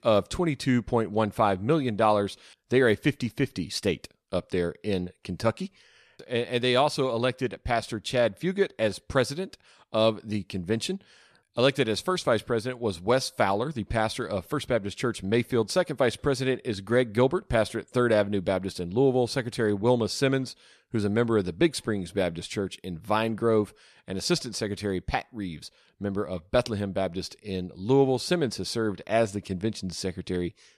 of $22.15 million. They are a 50 50 state up there in Kentucky. And they also elected Pastor Chad Fugit as president of the convention. Elected as first vice president was Wes Fowler, the pastor of First Baptist Church Mayfield. Second vice president is Greg Gilbert, pastor at Third Avenue Baptist in Louisville. Secretary Wilma Simmons, who's a member of the Big Springs Baptist Church in Vine Grove and assistant secretary Pat Reeves, member of Bethlehem Baptist in Louisville. Simmons has served as the convention secretary